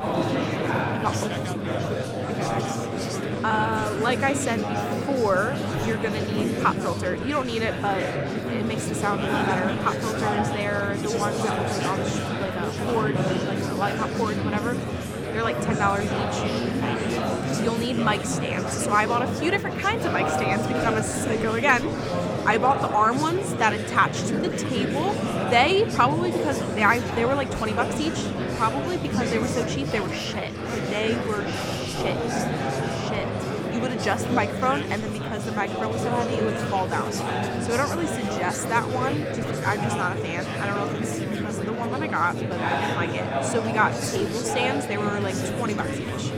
I bought four of them. Okay, next. Uh, Like I said before, you're going to need pop filter. You don't need it, but it makes the sound a little better. Pop filters, they're the ones that look like on sh- like a cord, like a lollipop cord, whatever. They're like $10 each. You'll need mic stands. So, I bought a few different kinds of mic stands because I'm a psycho again. I bought the arm ones that attach to the table. They probably because they I, they were like twenty bucks each. Probably because they were so cheap, they were shit. Like they were shit, shit. You would adjust the microphone, and then because the microphone was so heavy, it would fall down. So I don't really suggest that one. Just I'm just not a fan. I don't know if it's because of the one that I got, but I didn't like it. So we got table stands. They were like twenty bucks each.